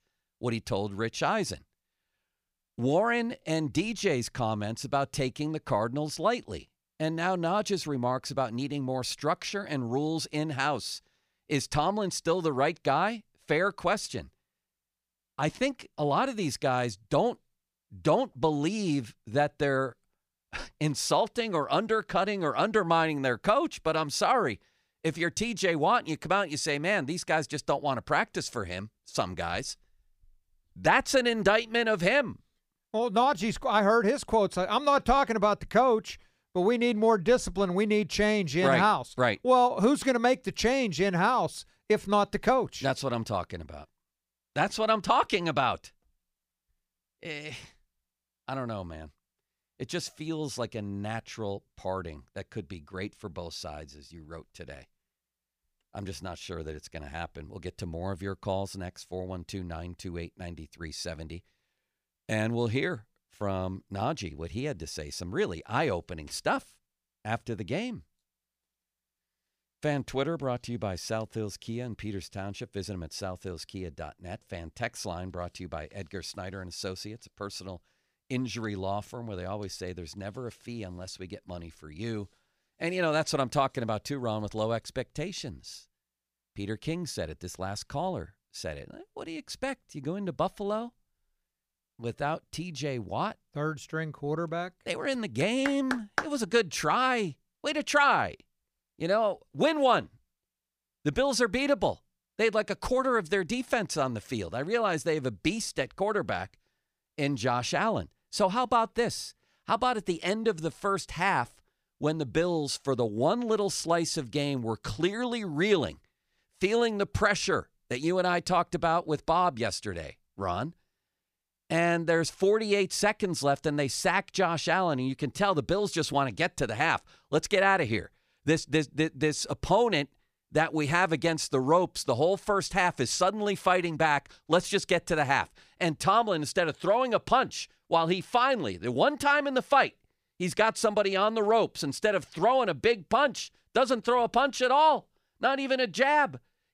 what he told Rich Eisen. Warren and DJ's comments about taking the Cardinals lightly." And now Nodge's remarks about needing more structure and rules in house. Is Tomlin still the right guy? Fair question. I think a lot of these guys don't don't believe that they're insulting or undercutting or undermining their coach. But I'm sorry, if you're TJ Watt and you come out and you say, Man, these guys just don't want to practice for him, some guys, that's an indictment of him. Well, Nodge, I heard his quotes. I'm not talking about the coach. But we need more discipline. We need change in right, house. Right. Well, who's going to make the change in house if not the coach? That's what I'm talking about. That's what I'm talking about. Eh, I don't know, man. It just feels like a natural parting that could be great for both sides, as you wrote today. I'm just not sure that it's going to happen. We'll get to more of your calls next 412 928 9370. And we'll hear. From Najee, what he had to say—some really eye-opening stuff after the game. Fan Twitter brought to you by South Hills Kia and Peters Township. Visit them at southhillskia.net. Fan text line brought to you by Edgar Snyder and Associates, a personal injury law firm where they always say there's never a fee unless we get money for you. And you know that's what I'm talking about too, Ron. With low expectations, Peter King said it. This last caller said it. What do you expect? You go into Buffalo. Without TJ Watt? Third string quarterback. They were in the game. It was a good try. Way to try. You know, win one. The Bills are beatable. They had like a quarter of their defense on the field. I realize they have a beast at quarterback in Josh Allen. So, how about this? How about at the end of the first half, when the Bills, for the one little slice of game, were clearly reeling, feeling the pressure that you and I talked about with Bob yesterday, Ron? And there's 48 seconds left, and they sack Josh Allen. And you can tell the Bills just want to get to the half. Let's get out of here. This, this, this opponent that we have against the ropes, the whole first half, is suddenly fighting back. Let's just get to the half. And Tomlin, instead of throwing a punch while he finally, the one time in the fight, he's got somebody on the ropes. Instead of throwing a big punch, doesn't throw a punch at all, not even a jab.